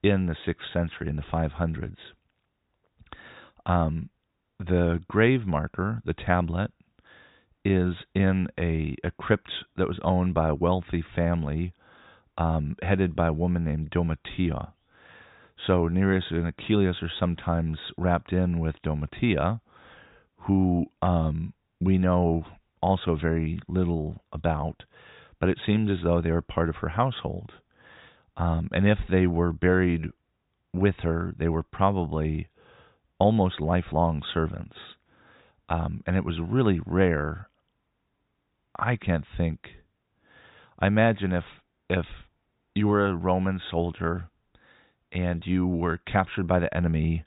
In the 6th century, in the 500s. Um, the grave marker, the tablet, is in a, a crypt that was owned by a wealthy family um, headed by a woman named Domatia. So Nereus and Achilles are sometimes wrapped in with Domitia, who um, we know also very little about, but it seems as though they are part of her household. Um, and if they were buried with her, they were probably almost lifelong servants, um, and it was really rare. I can't think. I imagine if if you were a Roman soldier and you were captured by the enemy,